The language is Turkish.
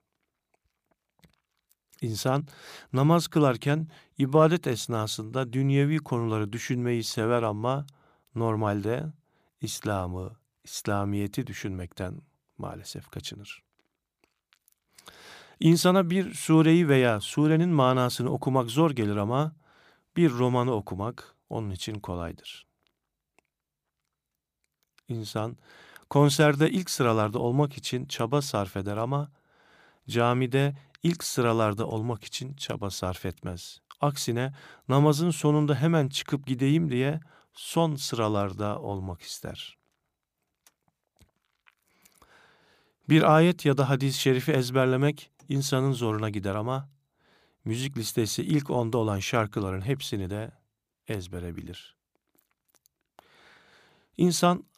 İnsan namaz kılarken ibadet esnasında dünyevi konuları düşünmeyi sever ama normalde İslam'ı, İslamiyet'i düşünmekten maalesef kaçınır. İnsana bir sureyi veya surenin manasını okumak zor gelir ama bir romanı okumak onun için kolaydır. İnsan konserde ilk sıralarda olmak için çaba sarf eder ama camide ilk sıralarda olmak için çaba sarf etmez. Aksine namazın sonunda hemen çıkıp gideyim diye son sıralarda olmak ister. Bir ayet ya da hadis-i şerifi ezberlemek İnsanın zoruna gider ama müzik listesi ilk onda olan şarkıların hepsini de ezberebilir. bilir. İnsan